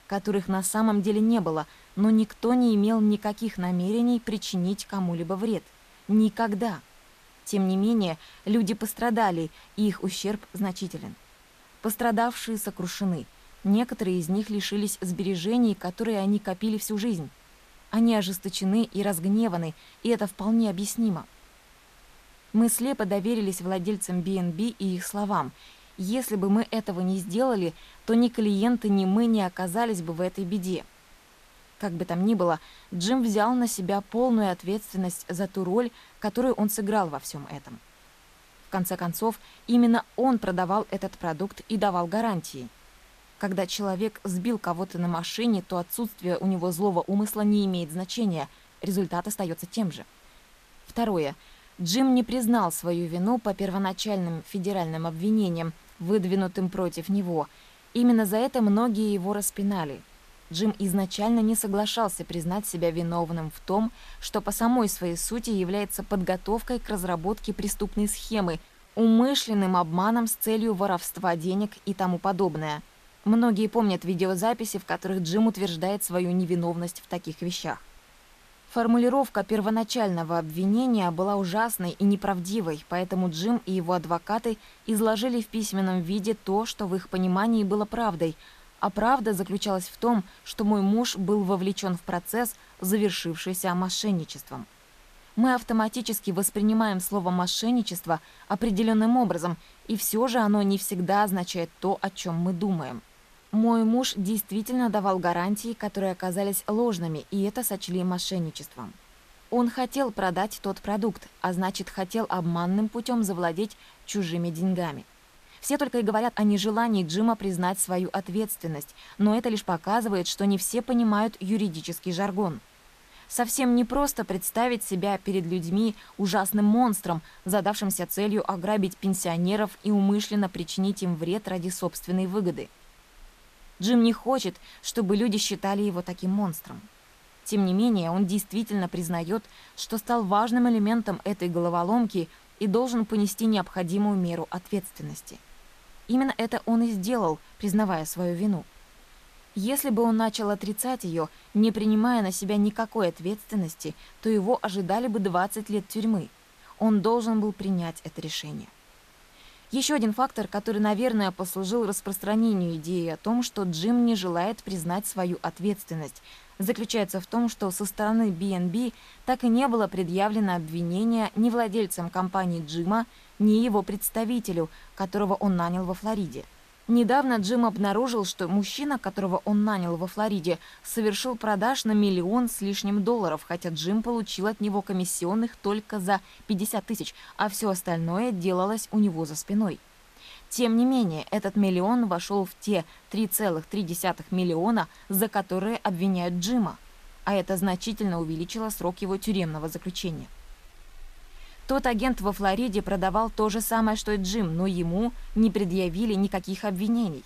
которых на самом деле не было, но никто не имел никаких намерений причинить кому-либо вред. Никогда. Тем не менее, люди пострадали, и их ущерб значителен. Пострадавшие сокрушены. Некоторые из них лишились сбережений, которые они копили всю жизнь. Они ожесточены и разгневаны, и это вполне объяснимо. Мы слепо доверились владельцам BNB и их словам. Если бы мы этого не сделали, то ни клиенты, ни мы не оказались бы в этой беде. Как бы там ни было, Джим взял на себя полную ответственность за ту роль, которую он сыграл во всем этом. В конце концов, именно он продавал этот продукт и давал гарантии. Когда человек сбил кого-то на машине, то отсутствие у него злого умысла не имеет значения, результат остается тем же. Второе. Джим не признал свою вину по первоначальным федеральным обвинениям, выдвинутым против него. Именно за это многие его распинали. Джим изначально не соглашался признать себя виновным в том, что по самой своей сути является подготовкой к разработке преступной схемы, умышленным обманом с целью воровства денег и тому подобное. Многие помнят видеозаписи, в которых Джим утверждает свою невиновность в таких вещах. Формулировка первоначального обвинения была ужасной и неправдивой, поэтому Джим и его адвокаты изложили в письменном виде то, что в их понимании было правдой. А правда заключалась в том, что мой муж был вовлечен в процесс, завершившийся мошенничеством. Мы автоматически воспринимаем слово мошенничество определенным образом, и все же оно не всегда означает то, о чем мы думаем. Мой муж действительно давал гарантии, которые оказались ложными, и это сочли мошенничеством. Он хотел продать тот продукт, а значит хотел обманным путем завладеть чужими деньгами. Все только и говорят о нежелании Джима признать свою ответственность, но это лишь показывает, что не все понимают юридический жаргон. Совсем непросто представить себя перед людьми ужасным монстром, задавшимся целью ограбить пенсионеров и умышленно причинить им вред ради собственной выгоды. Джим не хочет, чтобы люди считали его таким монстром. Тем не менее, он действительно признает, что стал важным элементом этой головоломки и должен понести необходимую меру ответственности. Именно это он и сделал, признавая свою вину. Если бы он начал отрицать ее, не принимая на себя никакой ответственности, то его ожидали бы 20 лет тюрьмы. Он должен был принять это решение. Еще один фактор, который, наверное, послужил распространению идеи о том, что Джим не желает признать свою ответственность, заключается в том, что со стороны BNB так и не было предъявлено обвинения ни владельцам компании Джима, ни его представителю, которого он нанял во Флориде. Недавно Джим обнаружил, что мужчина, которого он нанял во Флориде, совершил продаж на миллион с лишним долларов, хотя Джим получил от него комиссионных только за 50 тысяч, а все остальное делалось у него за спиной. Тем не менее, этот миллион вошел в те 3,3 миллиона, за которые обвиняют Джима, а это значительно увеличило срок его тюремного заключения. Тот агент во Флориде продавал то же самое, что и Джим, но ему не предъявили никаких обвинений.